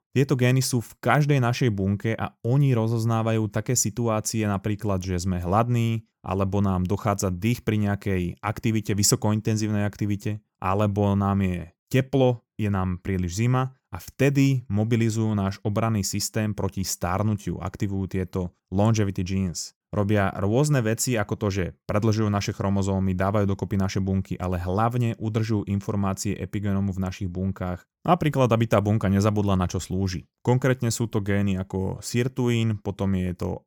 Tieto gény sú v každej našej bunke a oni rozoznávajú také situácie, napríklad, že sme hladní, alebo nám dochádza dých pri nejakej aktivite, vysokointenzívnej aktivite, alebo nám je teplo, je nám príliš zima a vtedy mobilizujú náš obranný systém proti stárnutiu, aktivujú tieto longevity genes. Robia rôzne veci ako to, že predlžujú naše chromozómy, dávajú dokopy naše bunky, ale hlavne udržujú informácie epigenomu v našich bunkách Napríklad, aby tá bunka nezabudla, na čo slúži. Konkrétne sú to gény ako Sirtuin, potom je to